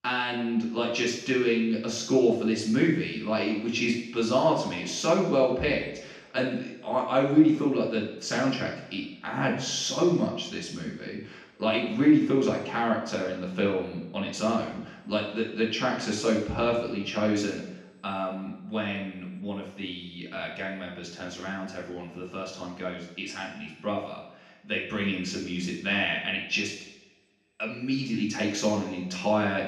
and like just doing a score for this movie like which is bizarre to me it's so well picked and I, I really feel like the soundtrack it adds so much to this movie like it really feels like character in the film on its own like the, the tracks are so perfectly chosen um when one of the uh, gang members turns around to everyone for the first time goes it's anthony's brother they bring in some music there and it just Immediately takes on an entire